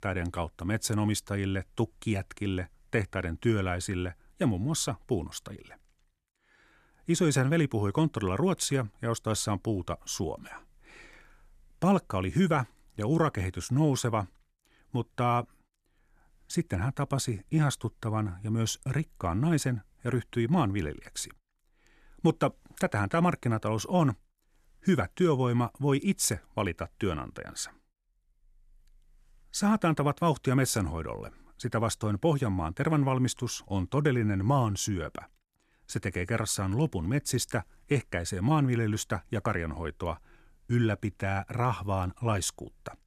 kautta metsänomistajille, tukkijätkille, tehtäiden työläisille ja muun muassa puunostajille. Isoisen veli puhui kontrolla ruotsia ja ostaessaan puuta Suomea. Palkka oli hyvä ja urakehitys nouseva, mutta sitten hän tapasi ihastuttavan ja myös rikkaan naisen ja ryhtyi maanviljelijäksi. Mutta tätähän tämä markkinatalous on. Hyvä työvoima voi itse valita työnantajansa. Saatantavat vauhtia metsänhoidolle. Sitä vastoin Pohjanmaan tervanvalmistus on todellinen maan syöpä. Se tekee kerrassaan lopun metsistä, ehkäisee maanviljelystä ja karjanhoitoa, ylläpitää rahvaan laiskuutta.